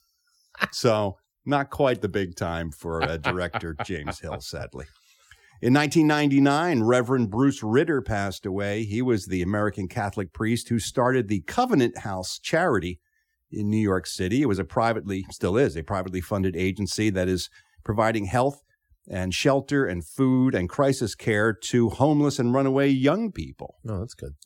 So. Not quite the big time for uh, director James Hill, sadly. In 1999, Reverend Bruce Ritter passed away. He was the American Catholic priest who started the Covenant House charity in New York City. It was a privately, still is, a privately funded agency that is providing health and shelter and food and crisis care to homeless and runaway young people. Oh,